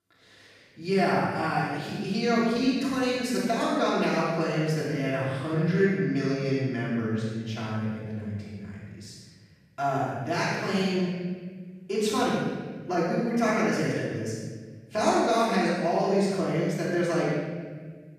Yeah, uh, he, he, you know, he claims the Falun Gong now claims that they had 100 million members in China in the 1990s. Uh, that claim, it's funny. Like, we, we were talking about this yesterday, Liz. Falun Gong has all these claims that there's like,